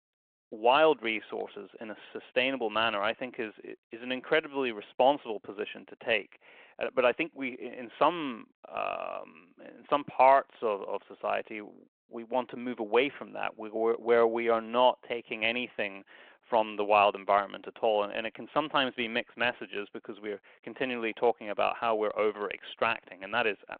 Wild resources in a sustainable manner, I think, is is an incredibly responsible position to take. Uh, but I think we, in some um, in some parts of of society, we want to move away from that. We, where we are not taking anything from the wild environment at all, and, and it can sometimes be mixed messages because we're continually talking about how we're over extracting, and that is